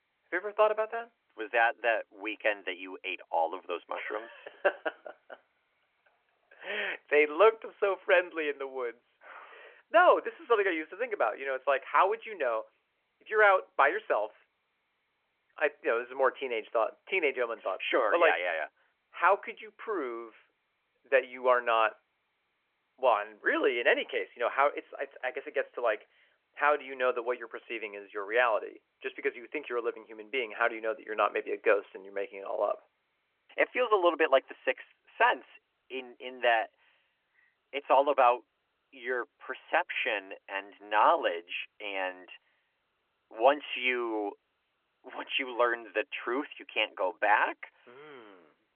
have you ever thought about that was that that weekend that you ate all of those mushrooms? they looked so friendly in the woods. No, this is something I used to think about. You know, it's like how would you know if you're out by yourself? I you know this is more teenage thought, teenage omen thought. Sure, like, yeah, yeah, yeah. How could you prove that you are not? Well, and really, in any case, you know how it's. it's I guess it gets to like how do you know that what you're perceiving is your reality just because you think you're a living human being how do you know that you're not maybe a ghost and you're making it all up it feels a little bit like the sixth sense in, in that it's all about your perception and knowledge and once you once you learn the truth you can't go back mm.